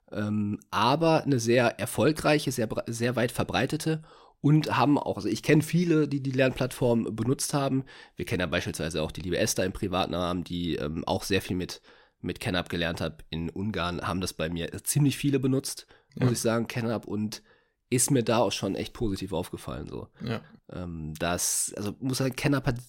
aber eine sehr erfolgreiche, sehr, sehr weit verbreitete. Und haben auch, also ich kenne viele, die die Lernplattform benutzt haben. Wir kennen ja beispielsweise auch die liebe Esther im privaten Namen, die ähm, auch sehr viel mit, mit Ken-Up gelernt hat in Ungarn, haben das bei mir äh, ziemlich viele benutzt, muss ja. ich sagen, Kenap und ist mir da auch schon echt positiv aufgefallen, so. Ja. Ähm, das, also muss sagen, Kenap hat